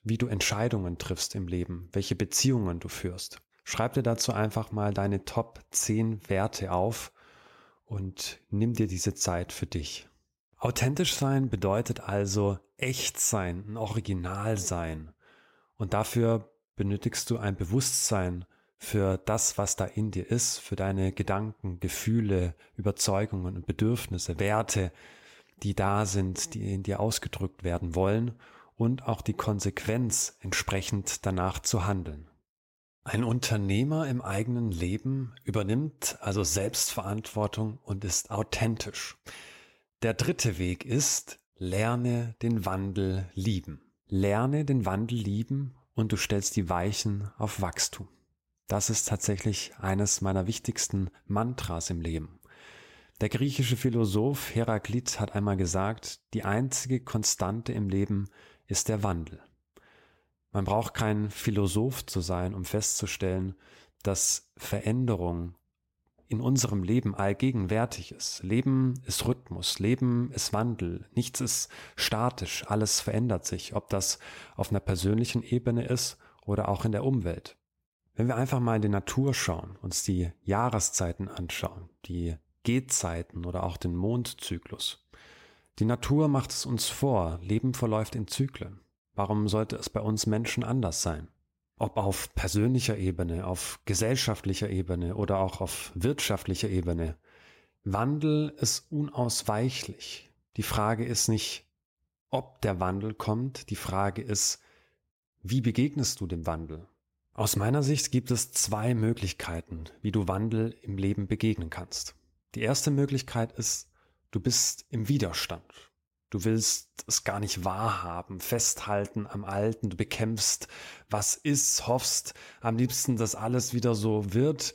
wie du Entscheidungen triffst im Leben, welche Beziehungen du führst. Schreib dir dazu einfach mal deine Top zehn Werte auf und nimm dir diese Zeit für dich. Authentisch sein bedeutet also echt sein, ein Original sein. Und dafür benötigst du ein Bewusstsein für das, was da in dir ist, für deine Gedanken, Gefühle, Überzeugungen und Bedürfnisse, Werte, die da sind, die in dir ausgedrückt werden wollen und auch die Konsequenz entsprechend danach zu handeln. Ein Unternehmer im eigenen Leben übernimmt also Selbstverantwortung und ist authentisch. Der dritte Weg ist, lerne den Wandel lieben. Lerne den Wandel lieben und du stellst die Weichen auf Wachstum. Das ist tatsächlich eines meiner wichtigsten Mantras im Leben. Der griechische Philosoph Heraklit hat einmal gesagt, die einzige Konstante im Leben ist der Wandel. Man braucht keinen Philosoph zu sein, um festzustellen, dass Veränderung in unserem Leben allgegenwärtig ist. Leben ist Rhythmus, Leben ist Wandel, nichts ist statisch, alles verändert sich, ob das auf einer persönlichen Ebene ist oder auch in der Umwelt. Wenn wir einfach mal in die Natur schauen, uns die Jahreszeiten anschauen, die Gehzeiten oder auch den Mondzyklus. Die Natur macht es uns vor, Leben verläuft in Zyklen. Warum sollte es bei uns Menschen anders sein? Ob auf persönlicher Ebene, auf gesellschaftlicher Ebene oder auch auf wirtschaftlicher Ebene. Wandel ist unausweichlich. Die Frage ist nicht, ob der Wandel kommt, die Frage ist, wie begegnest du dem Wandel? Aus meiner Sicht gibt es zwei Möglichkeiten, wie du Wandel im Leben begegnen kannst. Die erste Möglichkeit ist, du bist im Widerstand. Du willst es gar nicht wahrhaben, festhalten am Alten, du bekämpfst, was ist, hoffst am liebsten, dass alles wieder so wird,